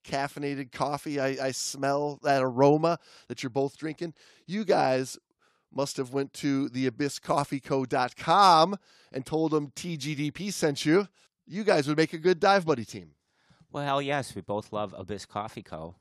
Caffeinated Coffee? I, I smell that aroma that you're both drinking. You guys must have went to theabysscoffeeco.com and told them TGDP sent you. You guys would make a good dive buddy team. Well, hell yes. We both love Abyss Coffee Co.